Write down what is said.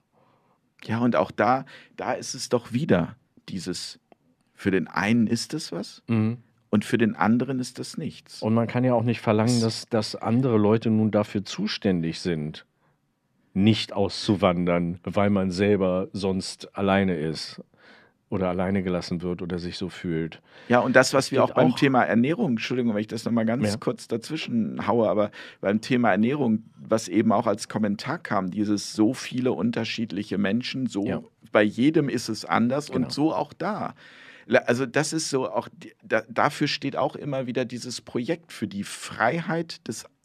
Ja, und auch da, da ist es doch wieder dieses: Für den einen ist es was. Mhm. Und für den anderen ist das nichts. Und man kann ja auch nicht verlangen, dass, dass andere Leute nun dafür zuständig sind, nicht auszuwandern, weil man selber sonst alleine ist oder alleine gelassen wird oder sich so fühlt. Ja, und das, was das wir auch beim auch, Thema Ernährung, Entschuldigung, wenn ich das nochmal ganz mehr? kurz dazwischen haue, aber beim Thema Ernährung, was eben auch als Kommentar kam, dieses so viele unterschiedliche Menschen, so ja. bei jedem ist es anders, genau. und so auch da. Also, das ist so auch, dafür steht auch immer wieder dieses Projekt für die Freiheit des